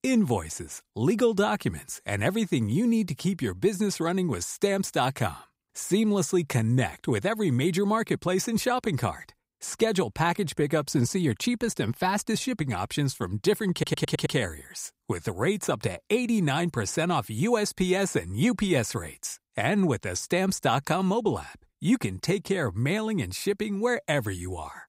invoices, legal documents, and everything you need to keep your business running with Stamps.com seamlessly connect with every major marketplace and shopping cart. Schedule package pickups and see your cheapest and fastest shipping options from different carriers. With rates up to 89% off USPS and UPS rates. And with the Stamps.com mobile app, you can take care of mailing and shipping wherever you are.